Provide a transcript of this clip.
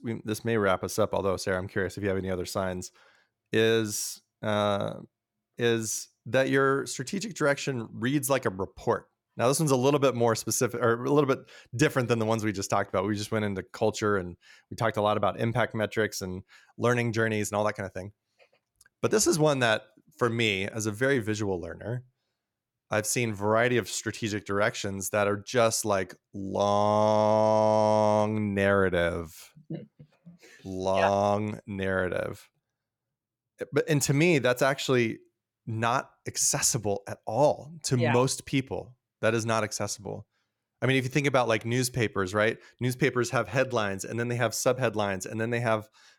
this may wrap us up. Although Sarah, I'm curious if you have any other signs. Is uh, is that your strategic direction reads like a report. Now, this one's a little bit more specific or a little bit different than the ones we just talked about. We just went into culture, and we talked a lot about impact metrics and learning journeys and all that kind of thing. But this is one that, for me, as a very visual learner, I've seen variety of strategic directions that are just like long narrative, long yeah. narrative. But and to me, that's actually. Not accessible at all to yeah. most people. That is not accessible. I mean, if you think about like newspapers, right? Newspapers have headlines and then they have subheadlines, and then they have,